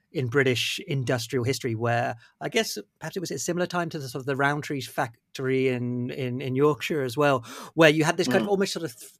uh in British industrial history where I guess perhaps it was at a similar time to the sort of the Roundtree's factory in, in in Yorkshire as well, where you had this kind mm. of almost sort of th-